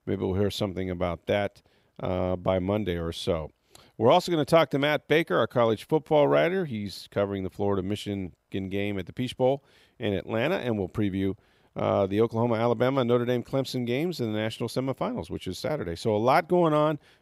maybe we'll hear something about that uh, by Monday or so. We're also going to talk to Matt Baker, our college football writer. He's covering the Florida Michigan game at the Peach Bowl in Atlanta, and we'll preview. Uh, the Oklahoma, Alabama, Notre Dame, Clemson games in the national semifinals, which is Saturday. So, a lot going on.